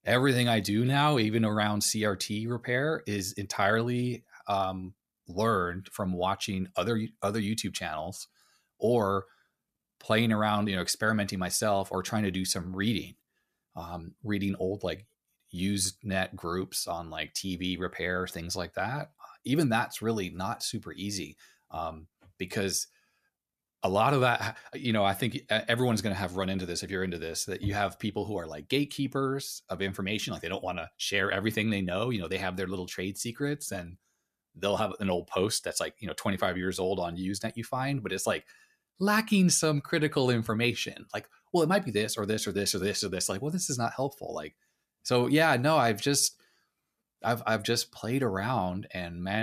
everything I do now, even around CRT repair, is entirely um, learned from watching other other YouTube channels or playing around, you know, experimenting myself or trying to do some reading, um, reading old like Usenet groups on like TV repair things like that. Even that's really not super easy um, because. A lot of that, you know, I think everyone's going to have run into this if you're into this. That you have people who are like gatekeepers of information, like they don't want to share everything they know. You know, they have their little trade secrets, and they'll have an old post that's like you know 25 years old on Usenet. You find, but it's like lacking some critical information. Like, well, it might be this or this or this or this or this. Like, well, this is not helpful. Like, so yeah, no, I've just, I've, I've just played around and